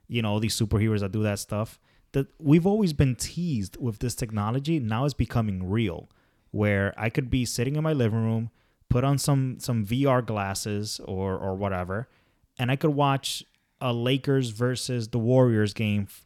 you know all these superheroes that do that stuff. That we've always been teased with this technology. Now it's becoming real, where I could be sitting in my living room. Put on some, some VR glasses or, or whatever, and I could watch a Lakers versus the Warriors game